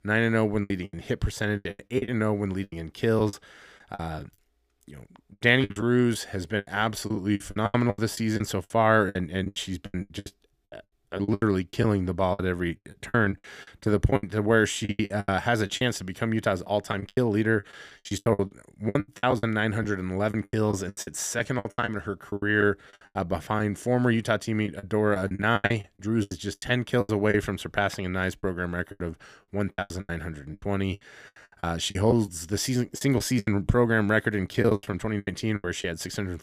nine and zero when leading in hit percentage, and eight and zero when leading in kills. Uh, you know, Danny Drews has been absolutely phenomenal this season so far, and, and she's been just. Literally killing the ball at every turn, to the point to where she uh, has a chance to become Utah's all-time kill leader. She's totaled 1,911 kills and sits second all-time in her career, uh, behind former Utah teammate Adora Anai Drews is just ten kills away from surpassing Nye's program record of 1,920. Uh, she holds the season single-season program record in kills from 2019, where she had